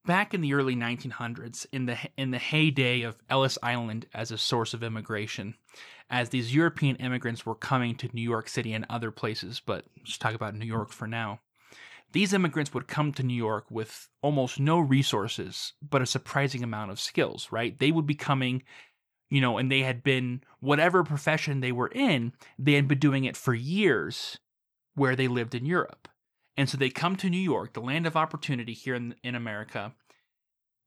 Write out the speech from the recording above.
Back in the early 1900s, in the, in the heyday of Ellis Island as a source of immigration, as these European immigrants were coming to New York City and other places, but let's talk about New York for now, these immigrants would come to New York with almost no resources, but a surprising amount of skills, right? They would be coming. You know, and they had been whatever profession they were in, they had been doing it for years where they lived in Europe. And so they come to New York, the land of opportunity here in, in America,